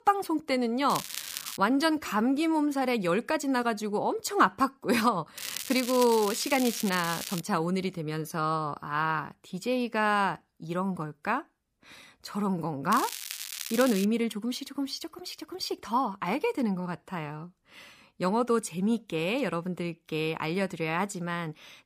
방송 때는요, 완전 감기 몸살에 열까지 나가지고 엄청 아팠고요. 그리고 시간이 지나 점차 오늘이 되면서, 아, DJ가 이런 걸까? 저런 건가? 이런 의미를 조금씩 조금씩 조금씩 조금씩 더 알게 되는 것 같아요. 영어도 재미있게 여러분들께 알려드려야 하지만,